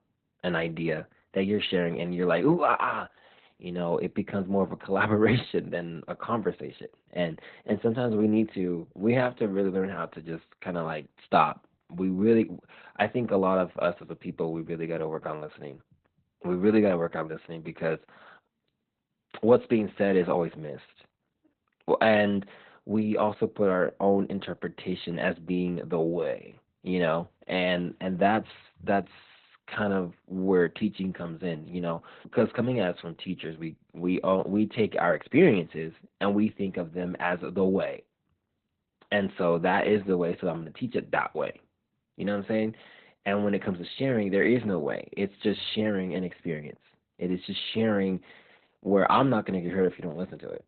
an idea that you're sharing, and you're like, ooh, ah. ah you know it becomes more of a collaboration than a conversation and and sometimes we need to we have to really learn how to just kind of like stop we really i think a lot of us as a people we really got to work on listening we really got to work on listening because what's being said is always missed and we also put our own interpretation as being the way you know and and that's that's kind of where teaching comes in, you know, because coming as from teachers, we we all we take our experiences and we think of them as the way, and so that is the way. So I'm gonna teach it that way, you know what I'm saying? And when it comes to sharing, there is no way. It's just sharing an experience. It is just sharing where I'm not gonna get hurt if you don't listen to it.